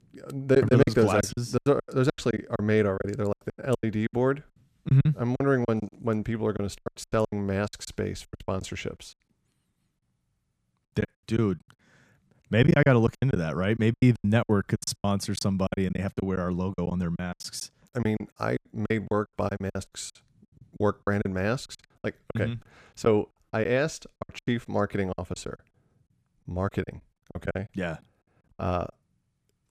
they make those. Those glasses? Those, those, are, those actually are made already. They're like an LED board. Mm-hmm. i'm wondering when, when people are going to start selling mask space for sponsorships D- dude maybe i got to look into that right maybe the network could sponsor somebody and they have to wear our logo on their masks i mean i made work buy masks work branded masks like okay mm-hmm. so i asked our chief marketing officer marketing okay yeah Uh,